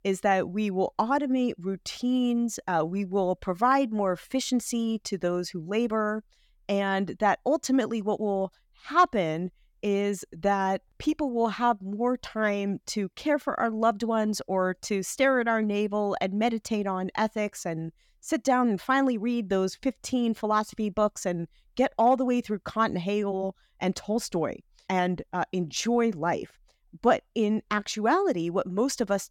is that we will automate routines. Uh, we will provide more efficiency to those who labor. And that ultimately, what will happen is that people will have more time to care for our loved ones or to stare at our navel and meditate on ethics and sit down and finally read those 15 philosophy books and get all the way through Kant and Hegel and Tolstoy and uh, enjoy life. But in actuality, what most of us